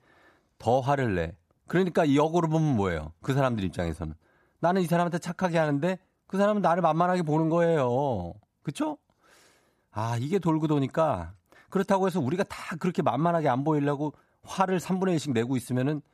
더 화를 내. 그러니까 이 역으로 보면 뭐예요? 그 사람들 입장에서는. 나는 이 사람한테 착하게 하는데, 그 사람은 나를 만만하게 보는 거예요. 그렇죠? 아, 이게 돌고 도니까 그렇다고 해서 우리가 다 그렇게 만만하게 안 보이려고 화를 3분의 1씩 내고 있으면 은